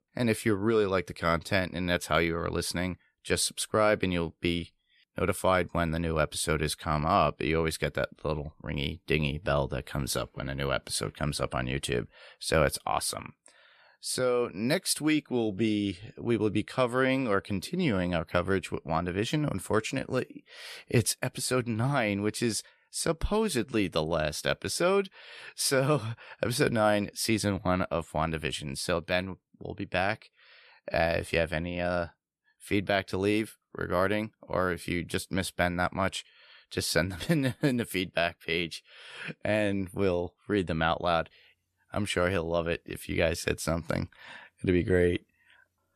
And if you really like the content and that's how you are listening, just subscribe and you'll be notified when the new episode has come up, you always get that little ringy dingy bell that comes up when a new episode comes up on YouTube. So it's awesome. So next week will be we will be covering or continuing our coverage with WandaVision. Unfortunately, it's episode 9, which is supposedly the last episode. So episode 9 season 1 of WandaVision. So Ben will be back uh, if you have any uh, feedback to leave. Regarding, or if you just miss Ben that much, just send them in the, in the feedback page and we'll read them out loud. I'm sure he'll love it. If you guys said something, it'd be great.